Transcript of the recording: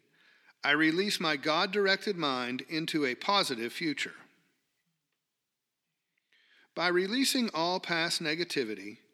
I release my God directed mind into a positive future. By releasing all past negativity,